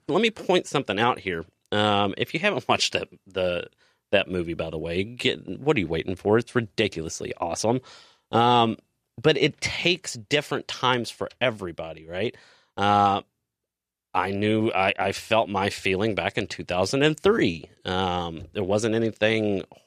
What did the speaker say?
let me point something out here. Um, if you haven't watched the the that movie, by the way, get what are you waiting for? It's ridiculously awesome. Um, but it takes different times for everybody, right? Uh, I knew I I felt my feeling back in two thousand and three. Um, there wasn't anything